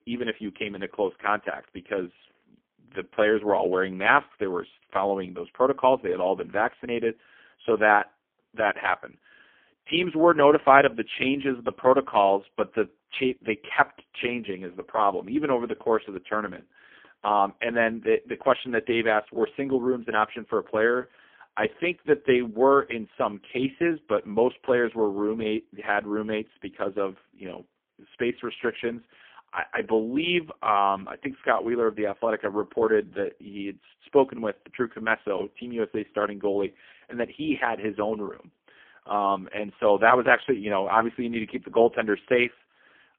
even if you came into close contact because the players were all wearing masks they were following those protocols they had all been vaccinated so that that happened teams were notified of the changes of the protocols but the cha- they kept changing is the problem even over the course of the tournament um, and then the, the question that dave asked were single rooms an option for a player i think that they were in some cases but most players were roommate had roommates because of you know space restrictions i, I believe um, i think scott wheeler of the athletica reported that he had spoken with drew Camesso, team usa starting goalie and that he had his own room um, and so that was actually you know obviously you need to keep the goaltender safe